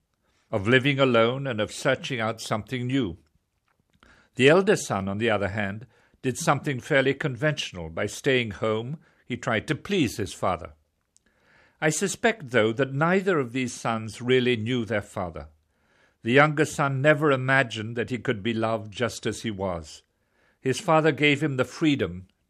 of living alone, and of searching out something new. The elder son, on the other hand, did something fairly conventional by staying home. He tried to please his father. I suspect, though, that neither of these sons really knew their father. The younger son never imagined that he could be loved just as he was. His father gave him the freedom